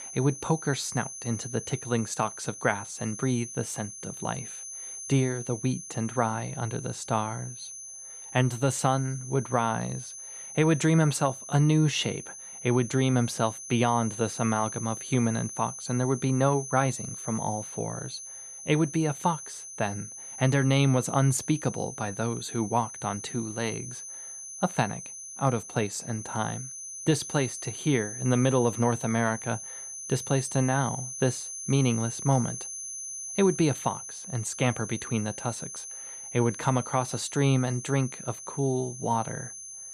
It would poke her snout into the tickling stalks of grass and breathe the scent of life. Deer the wheat and rye under the stars. And the sun would rise. It would dream himself a new shape. It would dream himself beyond this amalgam of human and fox, and there would be no rising from all fours. It would be a fox, then, and her name was unspeakable by those who walked on two legs." A fennec, out of place and time, displaced to here in the middle of North America, displaced to now, this meaningless moment. It would be a fox and scamper between the tussocks. It would come across a stream and drink of cool water.